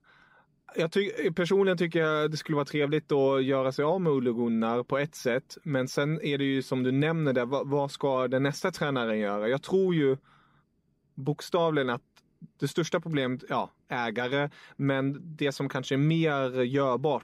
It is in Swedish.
jag ty- personligen tycker jag det skulle vara trevligt att göra sig av med Olle Gunnar på ett sätt. Men sen är det ju som du nämner det. vad ska den nästa tränaren göra? Jag tror ju bokstavligen att det största problemet, ja, ägare. Men det som kanske är mer